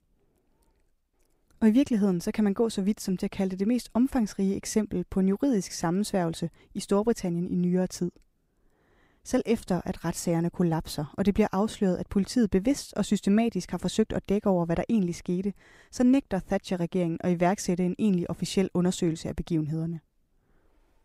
Og i virkeligheden så kan man gå så vidt som til at kalde det, mest omfangsrige eksempel på en juridisk sammensværgelse i Storbritannien i nyere tid. Selv efter at retssagerne kollapser, og det bliver afsløret, at politiet bevidst og systematisk har forsøgt at dække over, hvad der egentlig skete, så nægter Thatcher-regeringen at iværksætte en egentlig officiel undersøgelse af begivenhederne.